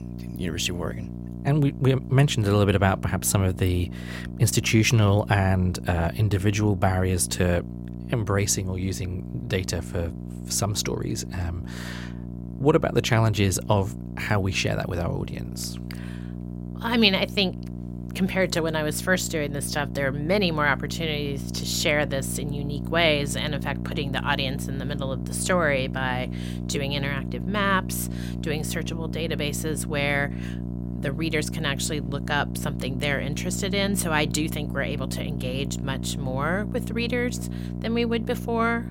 the University of Oregon. And we, we mentioned a little bit about perhaps some of the institutional and uh, individual barriers to embracing or using data for. Some stories. Um, what about the challenges of how we share that with our audience? Well, I mean, I think compared to when I was first doing this stuff, there are many more opportunities to share this in unique ways and, in fact, putting the audience in the middle of the story by doing interactive maps, doing searchable databases where the readers can actually look up something they're interested in so i do think we're able to engage much more with readers than we would before